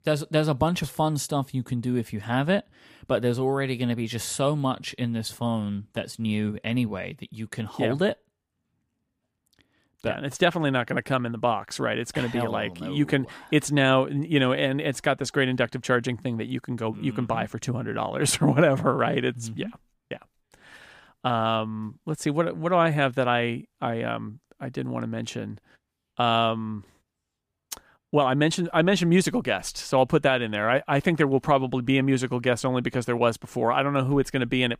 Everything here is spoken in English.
there's there's a bunch of fun stuff you can do if you have it but there's already going to be just so much in this phone that's new anyway that you can hold yep. it that. Yeah, and it's definitely not going to come in the box, right? It's going to be like no. you can it's now, you know, and it's got this great inductive charging thing that you can go mm-hmm. you can buy for $200 or whatever, right? It's mm-hmm. yeah. Yeah. Um, let's see what what do I have that I I um I didn't want to mention. Um well, I mentioned I mentioned musical guest, so I'll put that in there. I, I think there will probably be a musical guest only because there was before. I don't know who it's going to be, and it